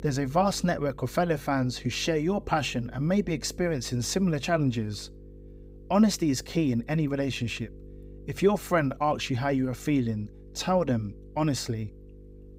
There's a vast network of fellow fans who share your passion and may be experiencing similar challenges. Honesty is key in any relationship. If your friend asks you how you are feeling, tell them honestly.